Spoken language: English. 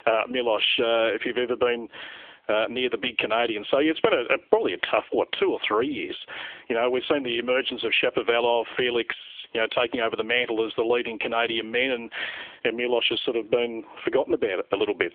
Uh, Milos, uh, if you've ever been uh, near the big Canadian. So, yeah, it's been a, a, probably a tough, what, two or three years. You know, we've seen the emergence of Shapovalov, Felix, you know, taking over the mantle as the leading Canadian men, and, and Milos has sort of been forgotten about it a little bit.